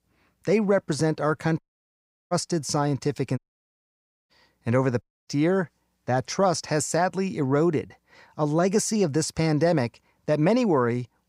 They represent our country's trusted scientific institutions. And over the past year, that trust has sadly eroded a legacy of this pandemic that many worry